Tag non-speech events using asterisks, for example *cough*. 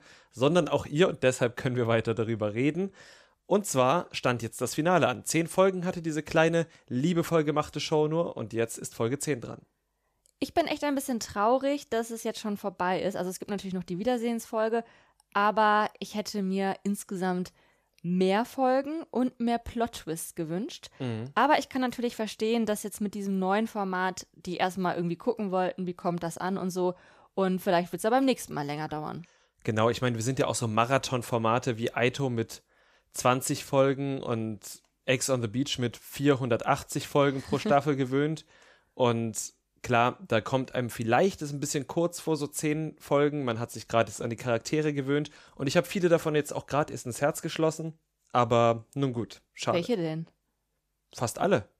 sondern auch ihr und deshalb können wir weiter darüber reden. Und zwar stand jetzt das Finale an. Zehn Folgen hatte diese kleine, liebevoll gemachte Show nur und jetzt ist Folge 10 dran. Ich bin echt ein bisschen traurig, dass es jetzt schon vorbei ist. Also es gibt natürlich noch die Wiedersehensfolge, aber ich hätte mir insgesamt mehr Folgen und mehr Plot-Twists gewünscht. Mhm. Aber ich kann natürlich verstehen, dass jetzt mit diesem neuen Format die erstmal irgendwie gucken wollten, wie kommt das an und so. Und vielleicht wird es aber beim nächsten Mal länger dauern. Genau, ich meine, wir sind ja auch so Marathonformate wie Aito mit. 20 Folgen und x on the Beach mit 480 Folgen pro Staffel *laughs* gewöhnt. Und klar, da kommt einem vielleicht das ein bisschen kurz vor so 10 Folgen. Man hat sich gerade an die Charaktere gewöhnt. Und ich habe viele davon jetzt auch gerade erst ins Herz geschlossen. Aber nun gut, schau. Welche denn? Fast alle.